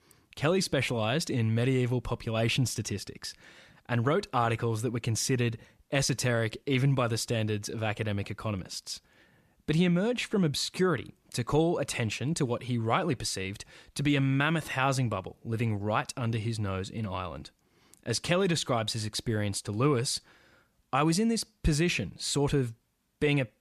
Kelly specialised in medieval population statistics and wrote articles that were considered esoteric even by the standards of academic economists. But he emerged from obscurity to call attention to what he rightly perceived to be a mammoth housing bubble living right under his nose in Ireland. As Kelly describes his experience to Lewis, I was in this position, sort of being a